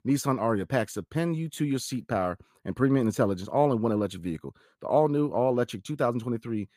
Nissan Aria packs to pen you to your seat power and premium intelligence all in one electric vehicle. The all-new, all-electric